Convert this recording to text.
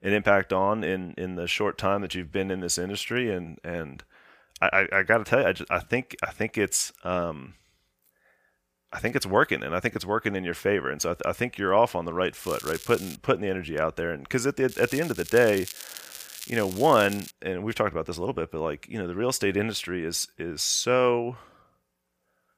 an impact on in, in the short time that you've been in this industry, and and I I got to tell you, I just, I think I think it's um I think it's working, and I think it's working in your favor, and so I, th- I think you're off on the right foot, right? Putting putting the energy out there, because at the at the end of the day, you know, one, and we've talked about this a little bit, but like you know, the real estate industry is is so.